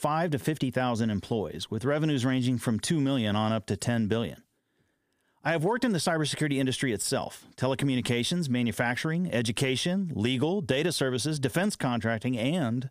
5 to 50 thousand employees with revenues ranging from 2 million on up to 10 billion i have worked in the cybersecurity industry itself telecommunications manufacturing education legal data services defense contracting and